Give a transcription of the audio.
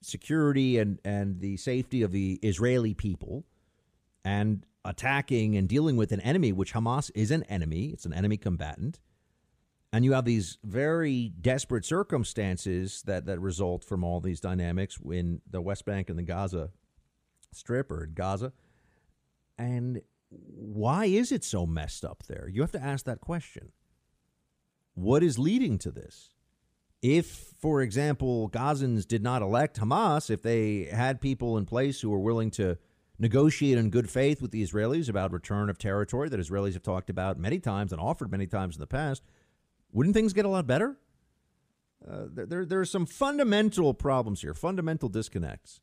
security and, and the safety of the Israeli people and attacking and dealing with an enemy, which Hamas is an enemy, it's an enemy combatant. And you have these very desperate circumstances that that result from all these dynamics when the West Bank and the Gaza. Strip or in Gaza. And why is it so messed up there? You have to ask that question. What is leading to this? If, for example, Gazans did not elect Hamas, if they had people in place who were willing to negotiate in good faith with the Israelis about return of territory that Israelis have talked about many times and offered many times in the past, wouldn't things get a lot better? Uh, there, there, there are some fundamental problems here, fundamental disconnects.